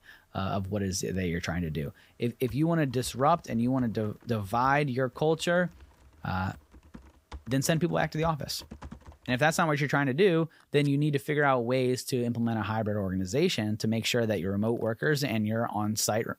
uh, of what is it that you're trying to do if, if you want to disrupt and you want to di- divide your culture uh, then send people back to the office and if that's not what you're trying to do then you need to figure out ways to implement a hybrid organization to make sure that your remote workers and your on-site